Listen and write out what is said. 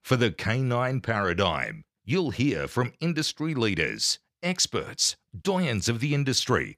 for the canine paradigm. You'll hear from industry leaders, experts, doyens of the industry,